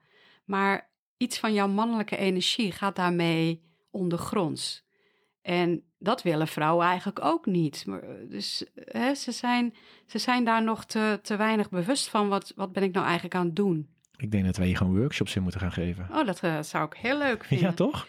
Maar iets van jouw mannelijke energie gaat daarmee ondergronds. En dat willen vrouwen eigenlijk ook niet. Maar dus hè, ze, zijn, ze zijn daar nog te, te weinig bewust van. Wat, wat ben ik nou eigenlijk aan het doen? Ik denk dat wij je gewoon workshops in moeten gaan geven. Oh, dat uh, zou ik heel leuk vinden. Ja, toch?